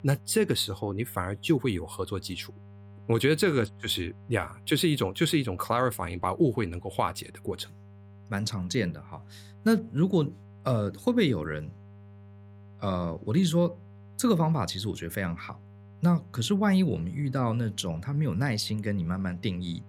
那这个时候你反而就会有合作基础。我觉得这个就是呀，yeah, 就是一种就是一种 clarifying，把误会能够化解的过程，蛮常见的哈。那如果呃，会不会有人？呃，我的意思说，这个方法其实我觉得非常好。那可是万一我们遇到那种他没有耐心跟你慢慢定义